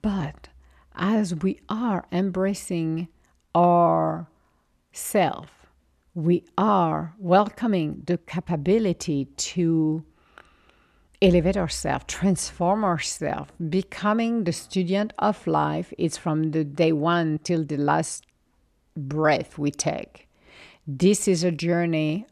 but as we are embracing our self, we are welcoming the capability to elevate ourselves, transform ourselves, becoming the student of life is from the day one till the last breath we take. This is a journey